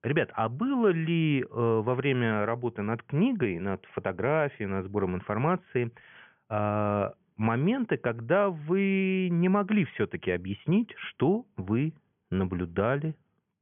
Ребят, а было ли во время работы над книгой, над фотографией, над сбором информации моменты, когда вы не могли все-таки объяснить, что вы наблюдали?